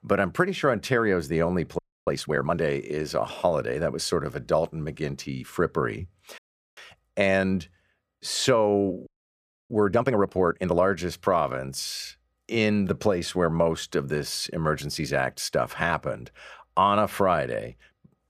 but I'm pretty sure Ontario is the only place where Monday is a holiday. That was sort of a Dalton McGuinty frippery. And so we're dumping a report in the largest province in the place where most of this Emergencies Act stuff happened on a Friday